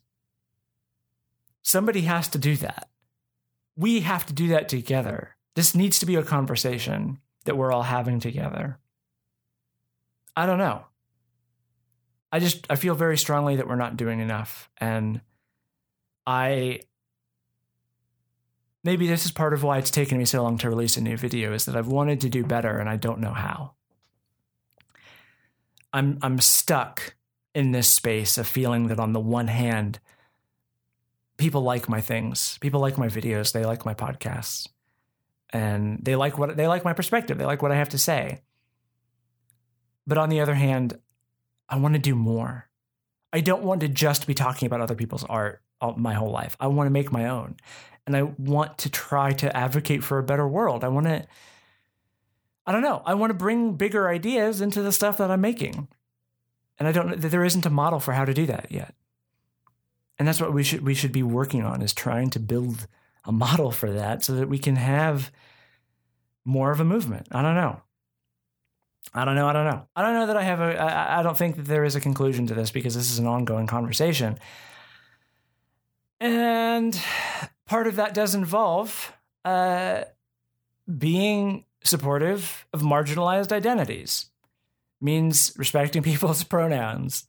Somebody has to do that we have to do that together this needs to be a conversation that we're all having together i don't know i just i feel very strongly that we're not doing enough and i maybe this is part of why it's taken me so long to release a new video is that i've wanted to do better and i don't know how i'm, I'm stuck in this space of feeling that on the one hand people like my things people like my videos they like my podcasts and they like what they like my perspective they like what i have to say but on the other hand i want to do more i don't want to just be talking about other people's art all my whole life i want to make my own and i want to try to advocate for a better world i want to i don't know i want to bring bigger ideas into the stuff that i'm making and i don't know that there isn't a model for how to do that yet and that's what we should we should be working on is trying to build a model for that so that we can have more of a movement. I don't know. I don't know, I don't know. I don't know that I have a I, I don't think that there is a conclusion to this because this is an ongoing conversation. And part of that does involve uh being supportive of marginalized identities. Means respecting people's pronouns,